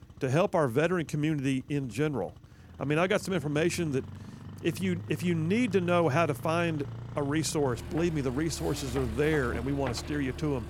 to help our veteran community in general. I mean, I got some information that if you if you need to know how to find a resource, believe me, the resources are there and we want to steer you to them.